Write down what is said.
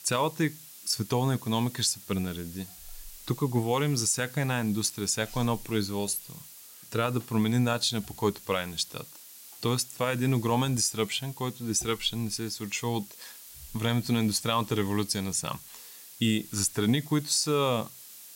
световна економика ще се пренареди. Тук говорим за всяка една индустрия, всяко едно производство. Трябва да промени начина по който прави нещата. Тоест, това е един огромен дисръпшен, който дисръпшен не се е случва от времето на индустриалната революция насам. И за страни, които са